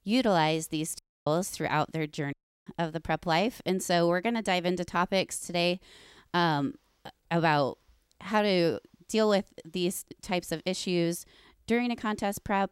Utilize these tools throughout their journey of the prep life. And so we're going to dive into topics today um, about how to deal with these types of issues during a contest prep,